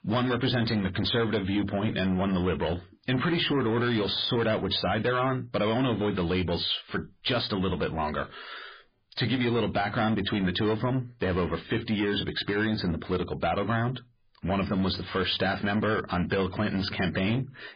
one representing the conservative viewpoint and one the liberal in pretty short order, you'll sort out which side they're on, but I want to avoid the labels for just a little bit longer. To give you a little background between the two of them, they have over 50 years of experience in the political battleground. One of them was the first staff member on Bill Clinton's campaign